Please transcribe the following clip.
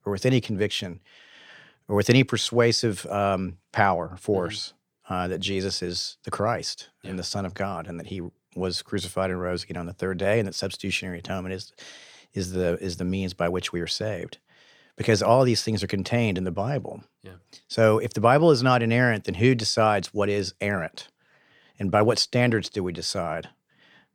or with any conviction, or with any persuasive um, power, force mm-hmm. uh, that Jesus is the Christ yeah. and the Son of God, and that He was crucified and rose again on the third day, and that substitutionary atonement is is the is the means by which we are saved, because all these things are contained in the Bible. Yeah. So, if the Bible is not inerrant, then who decides what is errant, and by what standards do we decide?